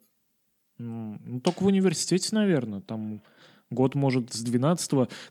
Ну, только в университете, наверное. Там год, может, с 12-го.